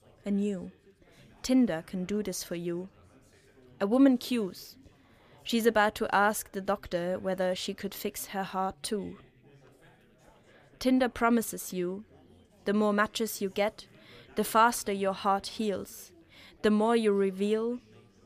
anew. Tinder can do this for you. A woman cues. She's about to ask the doctor whether she could fix her heart too. Tinder promises you: the more matches you get, the faster your heart heals. The more you reveal,